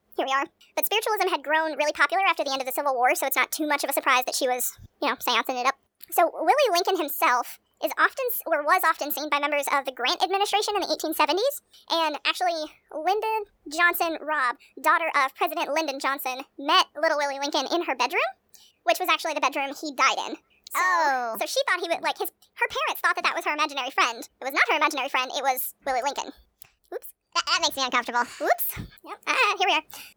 here we are. But spiritualism had grown really popular after the end of the Civil War, so it's not too much of a surprise that she was, you know, seancing it up. So Willie Lincoln himself is often or was often seen by members of the Grant administration in the 1870s. And actually, Lyndon Johnson Rob, daughter of President Lyndon Johnson, met little Willie Lincoln in her bedroom, which was actually the bedroom he died in. So, oh. So she thought he would like his her parents thought that that was her imaginary friend. It was not her imaginary friend, it was Willie Lincoln. Oops. That, that makes me uncomfortable. Oops. Yep. Ah, here we are.